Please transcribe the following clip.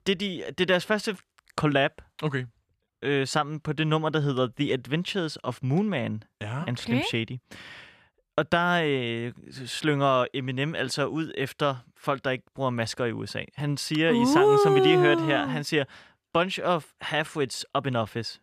det, de, det er deres første collab. Okay. Øh, sammen på det nummer der hedder The Adventures of Moonman ja. and Slim okay. Shady. Og der øh, slynger Eminem altså ud efter folk der ikke bruger masker i USA. Han siger uh. i sangen som vi lige hørte her, han siger bunch of halfwits up in office.